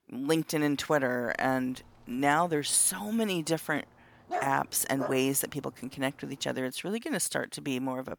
linkedin and twitter and now there's so many different apps and ways that people can connect with each other it's really going to start to be more of a